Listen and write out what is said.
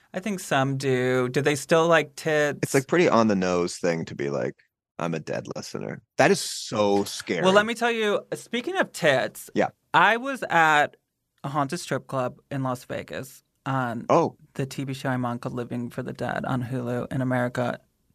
I think some do. Do they still like tits? It's like pretty on the nose thing to be like, "I'm a dead listener." That is so scary. Well, let me tell you. Speaking of tits, yeah, I was at a haunted strip club in Las Vegas on oh. the TV show I'm Uncle Living for the Dead on Hulu in America.